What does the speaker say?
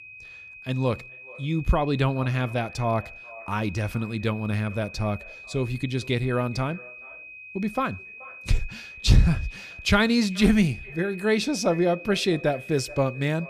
And look, you probably don't want to have that talk. I definitely don't want to have that talk. So if you could just get here on time, we'll be fine. Chinese Jimmy, very gracious of you. I appreciate that fist bump, man.